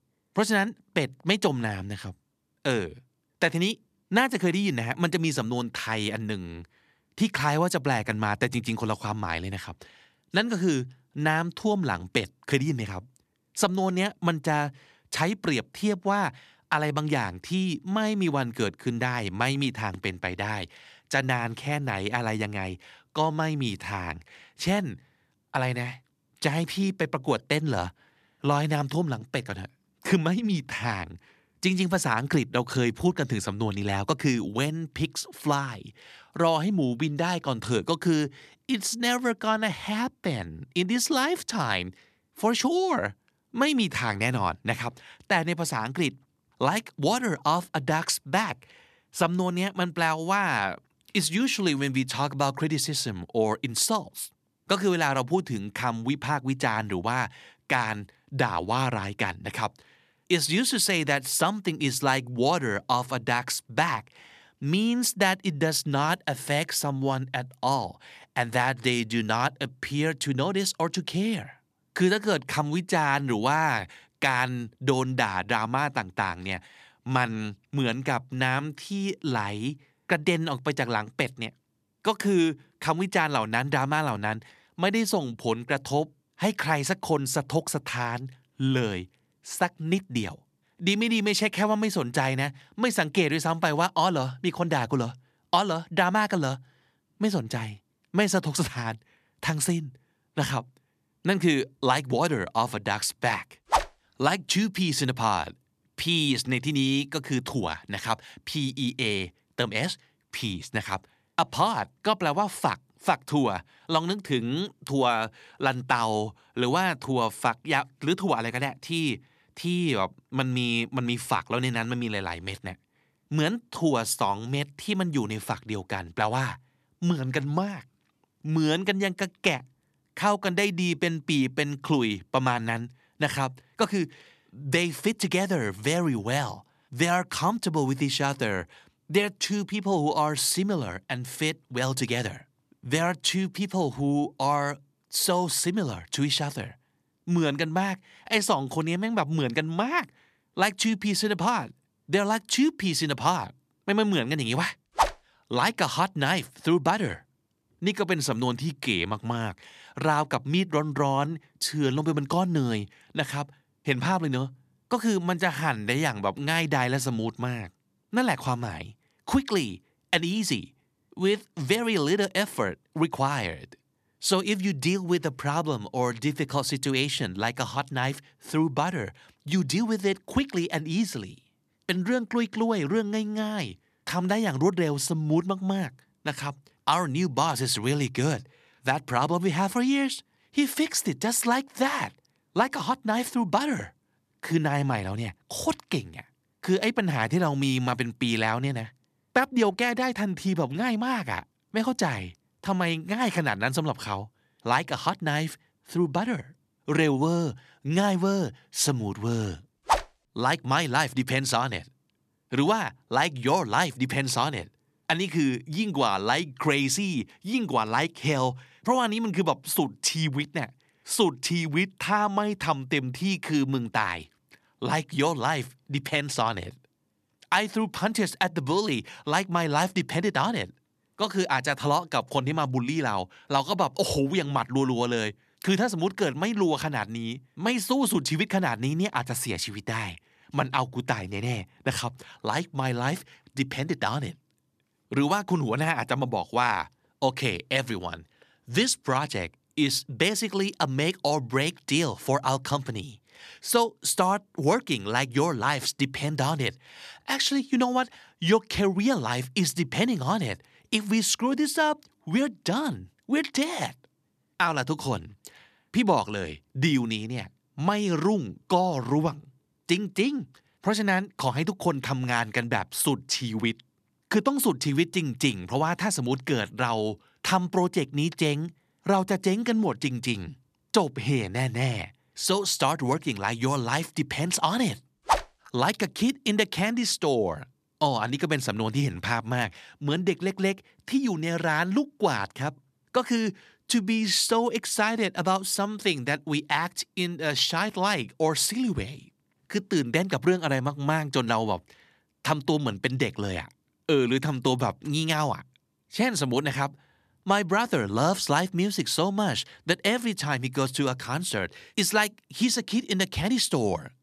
เพราะฉะนั้นเป็ดไม่จมน้ํานะครับเออแต่ทีนี้น่าจะเคยได้ยินนะฮะมันจะมีสำนวนไทยอันหนึ่งที่คล้ายว่าจะแปลกันมาแต่จริงๆคนละความหมายเลยนะครับนั่นก็คือน้ําท่วมหลังเป็ดเคยได้ยินไหมครับสำนวนเนี้ยมันจะใช้เปรียบเทียบว่าอะไรบางอย่างที่ไม่มีวันเกิดขึ้นได้ไม่มีทางเป็นไปได้จะนานแค่ไหนอะไรยังไงก็ไม่มีทางเช่นอะไรนะจะให้พี่ไปประกวดเต้นเหรอลอยน้าท่วมหลังเป็ดกอนเะคือไม่มีทางจริงๆภาษาอังกฤษเราเคยพูดกันถึงสำนวนนี้แล้วก็คือ when pigs fly รอให้หมูบินได้ก่อนเถอะก็คือ it's never gonna happen in this lifetime for sure ไม่มีทางแน่นอนนะครับแต่ในภาษาอังกฤษ like water off a duck's back สำนวนนี้มันแปลว,ว่า it's usually when we talk about criticism or insults ก็คือเวลาเราพูดถึงคำวิพากวิจารณ์หรือว่าการด่าว่าร้ายกันนะครับ it's used to say that something is like water off a duck's back means that it does not affect someone at all and that they do not appear to notice or to care คือถ้าเกิดคำวิจารณ์หรือว่าการโดนด่าดราม่าต่างๆเนี่ยมันเหมือนกับน้ำที่ไหลกระเด็นออกไปจากหลังเป็ดเนี่ยก็คือคำวิจารณ์เหล่านั้นดราม่าเหล่านั้นไม่ได้ส่งผลกระทบให้ใครสักคนสะทกสถานเลยสักนิดเดียวดีไม่ดีไม่ใช่แค่ว่าไม่สนใจนะไม่สังเกตด้วยซ้ำไปว่าอ๋อเหรอมีคนดาค่ากูเหรออ๋อเหรอดราม่ากันเหรอไม่สนใจไม่สะทกสถานทั้งสิ้นนะครับนั่นคือ like w a t e r of f a d u c k s back like two peas in a pod peas ในที่นี้ก็คือถั่วนะครับ p e a เติม s peas นะครับ pod ก็แปลว่าฝักฝักถั่วลองนึกถึงถั่วลันเตาหรือว่าถั่วฝักยาหรือถั่วอะไรก็ได้ที่ที่แบบมันมีมันมีฝักแล้วในนั้นมันมีหลายๆเม็ดเนี่ยเหมือนถั่วสองเม็ดที่มันอยู่ในฝักเดียวกันแปลว่าเหมือนกันมากเหมือนกันยังกระแกะเข้ากันได้ดีเป็นปีเป็นคลุยประมาณนั้นนะครับก็คือ they fit together very well they are comfortable with each other they're two people who are similar and fit well together there are two people who are so similar to each other เหมือนกันมากไอสองคนนี้แม่งแบบเหมือนกันมาก like two peas in a pod they're like two peas in a pod ไม่เหมือนกันอย่างงี้วะ like a hot knife through butter นี่ก็เป็นสำนวนที่เก๋มากๆราวกับมีดร้อนๆเฉือนลงไปบนก้อนเนยนะครับเห็นภาพเลยเนอะก็คือมันจะหั่นได้อย่างแบบง่ายดายและสมูทมากนั่นแหละความหมาย quickly and easy with very little effort required. so if you deal with a problem or difficult situation like a hot knife through butter you deal with it quickly and easily เป็นเรื่องกลุยกล้ยเรื่องง่ายๆทำได้อย่างรวดเร็วสม,มูทมากๆนะครับ our new boss is really good that problem we h a v e for years he fixed it just like that like a hot knife through butter คือนายใหม่แลวเนี่ยโคตรเก่งอ่ะคือไอ้ปัญหาที่เรามีมาเป็นปีแล้วเนี่ยนะนับเดียวแก้ได้ทันทีแบบง่ายมากอะ่ะไม่เข้าใจทำไมง่ายขนาดนั้นสำหรับเขา like a hot knife through butter เร็วเวอร์ง่ายเวอร์สมูทเวอร์ like my life depends on it หรือว่า like your life depends on it อันนี้คือยิ่งกว่า like crazy ยิ่งกว่า like hell เพราะว่านี้มันคือแบบสุดชีวิตเนะี่ยสุดชีวิตถ้าไม่ทำเต็มที่คือมึงตาย like your life depends on it I threw punches at the bully like my life depended on it ก็คืออาจจะทะเลาะกับคนที่มาบูลลี่เราเราก็แบบโอ้โ oh, หยังหมัดรัวๆเลยคือถ้าสมมติเกิดไม่รัวขนาดนี้ไม่สู้สุดชีวิตขนาดนี้เนี่ยอาจจะเสียชีวิตได้มันเอากูตายแน่ๆนะครับ like my life depended on it หรือว่าคุณหัวหน้าอาจจะมาบอกว่าโอเค everyone this project is basically a make or break deal for our company. so start working like your lives depend on it. actually you know what your career life is depending on it. if we screw this up we're done we're dead. เอาละทุกคนพี่บอกเลยดีลนี้เนี่ยไม่รุ่งก็ร่วงจริงๆเพราะฉะนั้นขอให้ทุกคนทำงานกันแบบสุดชีวิตคือต้องสุดชีวิตจริงๆเพราะว่าถ้าสมมติเกิดเราทำโปรเจกต์นี้เจ๊งเราจะเจ๊งกันหมดจริงๆจ,จบเห่แน่ๆ so start working like your life depends on it like a kid in the candy store อ๋ออันนี้ก็เป็นสำนวนที่เห็นภาพมากเหมือนเด็กเล็กๆที่อยู่ในร้านลูกกวาดครับก็คือ to be so excited about something that we act in a shy like or s i l l y way คือตื่นเต้นกับเรื่องอะไรมากๆจนเราแบบทำตัวเหมือนเป็นเด็กเลยอ่ะเออหรือทำตัวแบบงี้เงาอ่ะเช่นสมมตินะครับ My brother loves live music so much that every time he goes to a concert it's like he's a kid in a candy store.